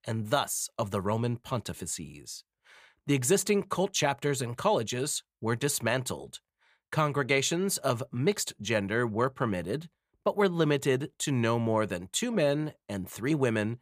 and thus of the Roman pontifices. The existing cult chapters and colleges were dismantled. Congregations of mixed gender were permitted, but were limited to no more than two men and three women,